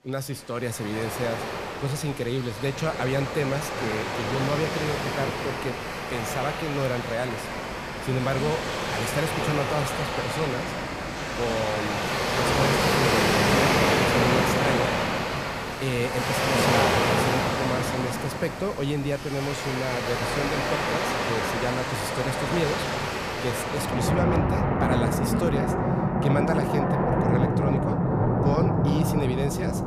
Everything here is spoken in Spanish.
unas historias, evidencias, cosas increíbles. De hecho, habían temas que, que yo no había querido tocar porque pensaba que no eran reales. Sin okay. embargo, al estar escuchando a todas estas personas con pues, toda esta fenomenología que es muy extraña, eh, empezamos a, a crecer un poco más en este aspecto. Hoy en día tenemos una versión del podcast que se llama Tus historias, tus miedos, que es exclusivamente para las historias que manda la gente por correo electrónico con y sin evidencias,